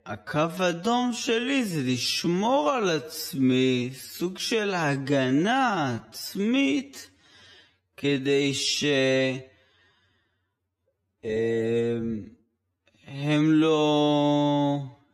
האדום שלי זה לשמור על עצמי סוג של הגנה עצמית כדי שהם לא